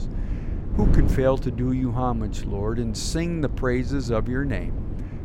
Who can fail to do you homage, Lord, and sing the praises of your name?